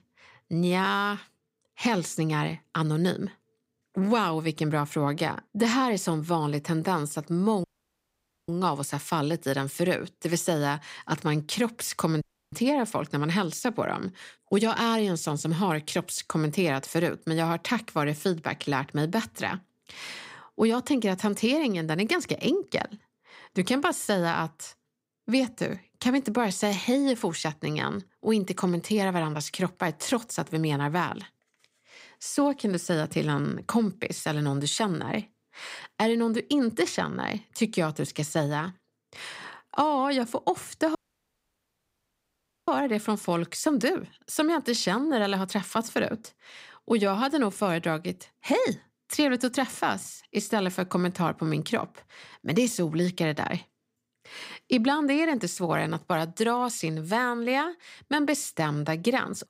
Ja. Hälsningar Anonym. Wow vilken bra fråga! Det här är som vanlig tendens att många av oss har fallit i den förut. Det vill säga att man kroppskommenterar folk när man hälsar på dem. Och jag är ju en sån som har kroppskommenterat förut men jag har tack vare feedback lärt mig bättre. Och jag tänker att hanteringen den är ganska enkel. Du kan bara säga att, vet du, kan vi inte bara säga hej i fortsättningen och inte kommentera varandras kroppar trots att vi menar väl. Så kan du säga till en kompis eller någon du känner. Är det någon du inte känner tycker jag att du ska säga. Ja, jag får ofta höra det från folk som du, som jag inte känner eller har träffat förut. Och jag hade nog föredragit, hej, trevligt att träffas istället för kommentar på min kropp. Men det är så olika det där. Ibland är det inte svårare än att bara dra sin vänliga men bestämda gräns